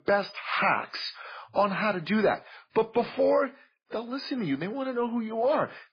best hacks on how to do that but before they'll listen to you they want to know who you are